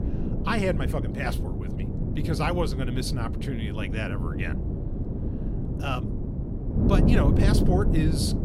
I had my fucking passport with me because I wasn't going to miss an opportunity like that ever again. Um, but, you know, a passport is